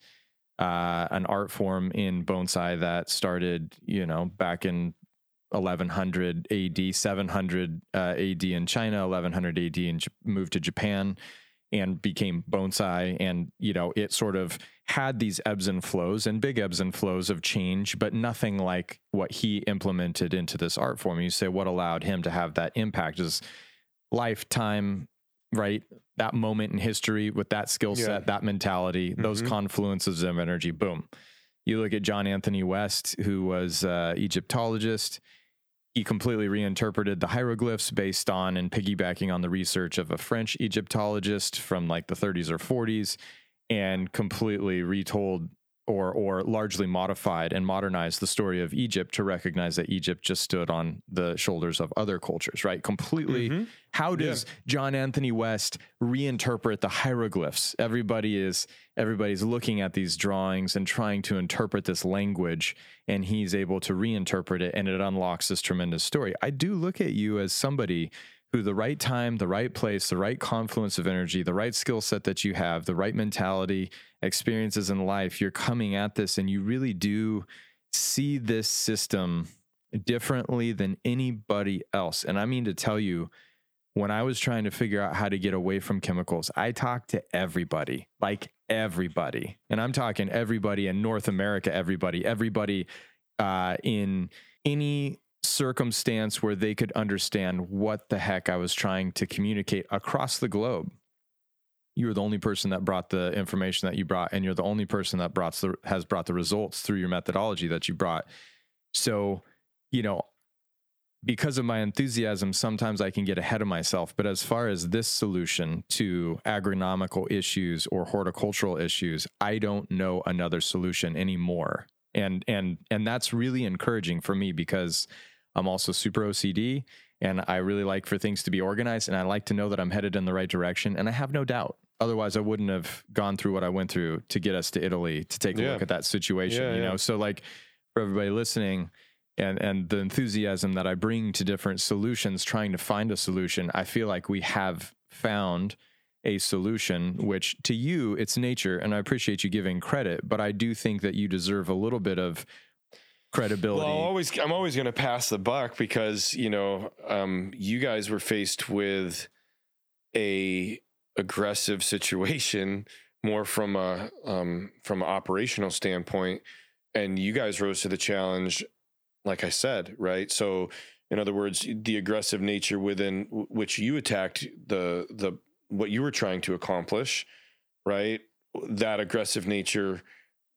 uh, an art form in bonsai that started, you know, back in 1100 AD, 700 uh, AD in China, 1100 AD, and J- moved to Japan and became bonsai. And, you know, it sort of, had these ebbs and flows and big ebbs and flows of change, but nothing like what he implemented into this art form. You say, what allowed him to have that impact is lifetime, right? That moment in history with that skill set, yeah. that mentality, mm-hmm. those confluences of energy, boom. You look at John Anthony West, who was an Egyptologist. He completely reinterpreted the hieroglyphs based on and piggybacking on the research of a French Egyptologist from like the 30s or 40s and completely retold or or largely modified and modernized the story of Egypt to recognize that Egypt just stood on the shoulders of other cultures right completely mm-hmm. how does yeah. john anthony west reinterpret the hieroglyphs everybody is everybody's looking at these drawings and trying to interpret this language and he's able to reinterpret it and it unlocks this tremendous story i do look at you as somebody the right time, the right place, the right confluence of energy, the right skill set that you have, the right mentality, experiences in life, you're coming at this and you really do see this system differently than anybody else. And I mean to tell you, when I was trying to figure out how to get away from chemicals, I talked to everybody, like everybody. And I'm talking everybody in North America, everybody, everybody uh, in any circumstance where they could understand what the heck i was trying to communicate across the globe you were the only person that brought the information that you brought and you're the only person that brought the has brought the results through your methodology that you brought so you know because of my enthusiasm sometimes i can get ahead of myself but as far as this solution to agronomical issues or horticultural issues i don't know another solution anymore and and and that's really encouraging for me because I'm also super OCD and I really like for things to be organized and I like to know that I'm headed in the right direction and I have no doubt. Otherwise I wouldn't have gone through what I went through to get us to Italy to take a yeah. look at that situation, yeah, you yeah. know. So like for everybody listening and and the enthusiasm that I bring to different solutions trying to find a solution, I feel like we have found a solution which to you it's nature and I appreciate you giving credit, but I do think that you deserve a little bit of credibility well, always, i'm always going to pass the buck because you know um, you guys were faced with a aggressive situation more from a um, from an operational standpoint and you guys rose to the challenge like i said right so in other words the aggressive nature within which you attacked the the what you were trying to accomplish right that aggressive nature